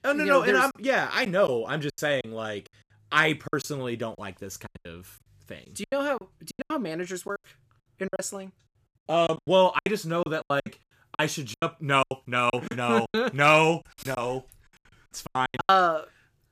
yeah no you no know, and there's... i'm yeah i know i'm just saying like i personally don't like this kind of Thing. Do you know how do you know how managers work in wrestling? Uh, well, I just know that like I should jump no no no no, no it's fine uh